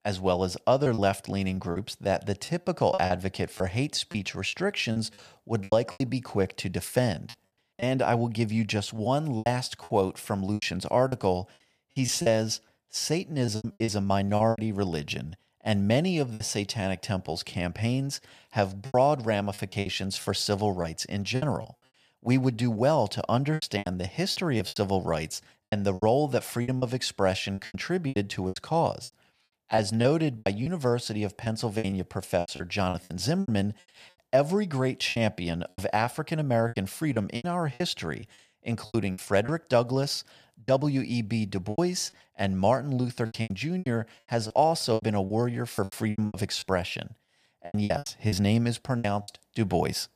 as well as other left leaning groups that the typical advocate for hate speech restrictions would likely be quick to defend. And I will give you just one last quote from Lucian's article. He says Satanism is a minority religion, and many of the Satanic Temple's campaigns have broad ramifications for civil rights in general. We would do well to understand the history of civil rights and the role that freedom of expression contributed to its cause. As noted by University of Pennsylvania professor Jonathan Zimmerman, Every great champion of African American freedom in our history, including Frederick Douglass, W.E.B. Du Bois, and Martin Luther King Jr., has also been a warrior for freedom of expression. And yes, his name is pronounced Du Bois,